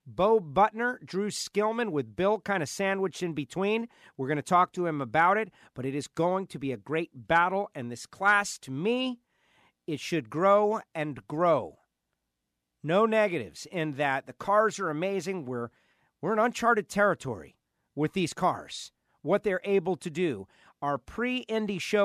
Bo Butner, Drew Skillman, with Bill kind of sandwiched in between. We're going to talk to him about it, but it is going to be a great battle. And this class, to me, it should grow and grow. No negatives in that the cars are amazing. We're we're in uncharted territory with these cars, what they're able to do. Our pre-indie